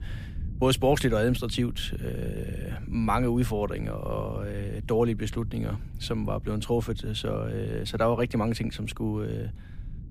både sportsligt og administrativt. Mange udfordringer og dårlige beslutninger, som var blevet truffet, så, så der var rigtig mange ting, som skulle,